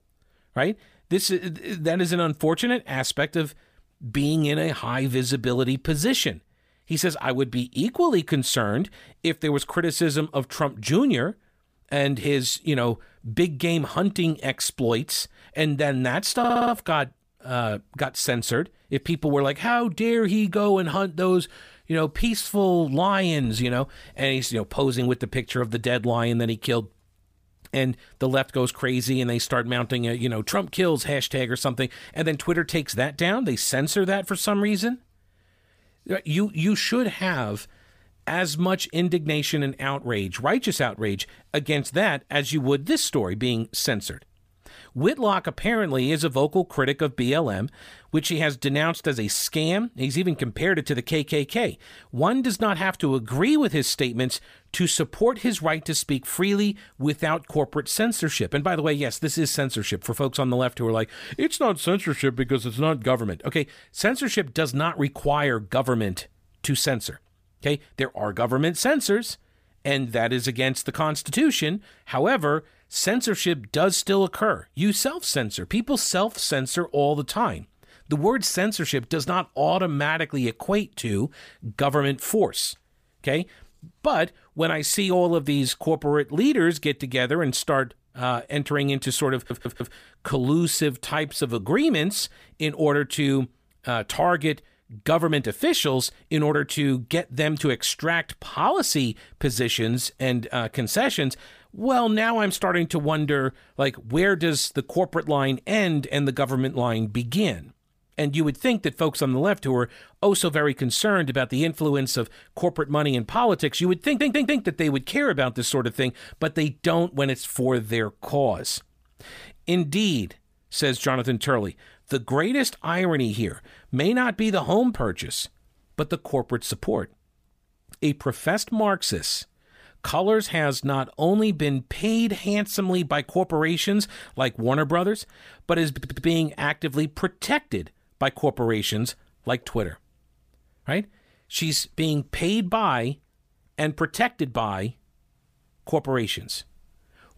right this that is an unfortunate aspect of being in a high visibility position he says i would be equally concerned if there was criticism of trump junior and his you know big game hunting exploits and then that stuff got uh, got censored if people were like how dare he go and hunt those you know peaceful lions you know and he's you know posing with the picture of the dead lion that he killed and the left goes crazy and they start mounting a you know trump kills hashtag or something and then twitter takes that down they censor that for some reason you you should have as much indignation and outrage righteous outrage against that as you would this story being censored Whitlock apparently is a vocal critic of BLM, which he has denounced as a scam. He's even compared it to the KKK. One does not have to agree with his statements to support his right to speak freely without corporate censorship. And by the way, yes, this is censorship for folks on the left who are like, it's not censorship because it's not government. Okay, censorship does not require government to censor. Okay, there are government censors, and that is against the Constitution. However, Censorship does still occur. You self censor. People self censor all the time. The word censorship does not automatically equate to government force. Okay. But when I see all of these corporate leaders get together and start uh, entering into sort of collusive types of agreements in order to uh, target government officials, in order to get them to extract policy positions and uh, concessions. Well, now I'm starting to wonder like where does the corporate line end and the government line begin? And you would think that folks on the left who are oh so very concerned about the influence of corporate money in politics, you would think that they would care about this sort of thing, but they don't when it's for their cause. Indeed, says Jonathan Turley, the greatest irony here may not be the home purchase, but the corporate support. A professed marxist Colors has not only been paid handsomely by corporations like Warner Brothers, but is being actively protected by corporations like Twitter. Right? She's being paid by and protected by corporations.